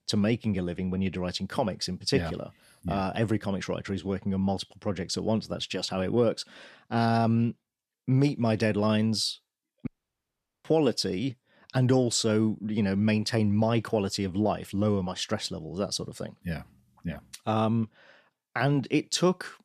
to making a living when you're writing comics, in particular. Yeah. Yeah. Uh, every comics writer is working on multiple projects at once. That's just how it works. Um, meet my deadlines, quality. And also, you know, maintain my quality of life, lower my stress levels, that sort of thing. Yeah, yeah. Um, and it took